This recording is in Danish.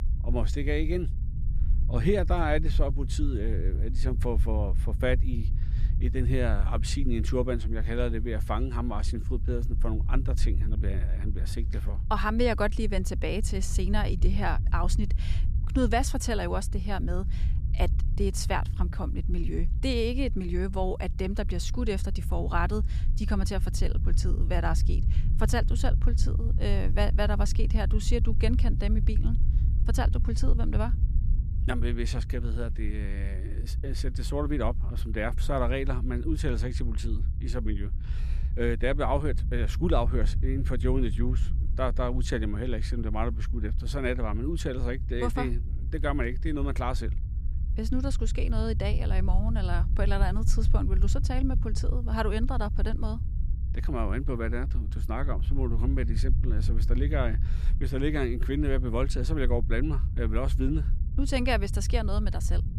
Og må stikker igen? Og her der er det så at politiet øh, ligesom for, for, for fat i, i den her abscind i en turban, som jeg kalder det, ved at fange ham og sin frid Pedersen for nogle andre ting, han, er, han bliver sigtet for. Og ham vil jeg godt lige vende tilbage til senere i det her afsnit. Knud Vas fortæller jo også det her med, at det er et svært fremkommeligt miljø. Det er ikke et miljø, hvor at dem, der bliver skudt efter de får rettet, de kommer til at fortælle politiet, hvad der er sket. Fortalte du selv politiet, øh, hvad, hvad der var sket her? Du siger, du genkendte dem i bilen. Fortalte du politiet, hvem det var? Jamen, hvis jeg skal sætte det, det, det sort og hvidt op, og som det er, så er der regler, man udtaler sig ikke til politiet i så miljø. da jeg blev afhørt, eller skulle afhøres inden for Joe and Hughes, der, der udtalte jeg mig heller ikke, selvom det var meget der blev skudt efter. Sådan er det bare. Man udtaler sig ikke. Det, det, det, gør man ikke. Det er noget, man klarer selv. Hvis nu der skulle ske noget i dag, eller i morgen, eller på et eller andet tidspunkt, vil du så tale med politiet? Har du ændret dig på den måde? Det kommer jeg jo ind på, hvad det er, du, du, snakker om. Så må du komme med et eksempel. Altså, hvis, der ligger, hvis der ligger en kvinde, ved at så vil jeg gå og blande mig. Jeg vil også vidne. Nu tænker jeg, hvis der sker noget med dig selv.